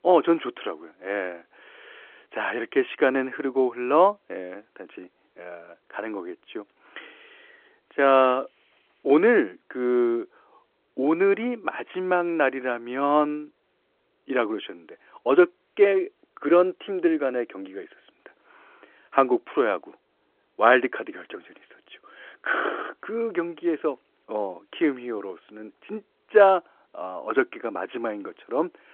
어, 전좋더라고요 예. 자, 이렇게 시간은 흐르고 흘러, 예, 다시 예, 가는 거겠죠. 자, 오늘 그, 오늘이 마지막 날이라면, 이라고 그러셨는데, 어저께 그런 팀들 간의 경기가 있었습니다. 한국 프로야구, 와일드카드 결정전이 있었죠. 그, 그 경기에서 어, 키움 히어로스는 진짜 어, 어저께가 마지막인 것처럼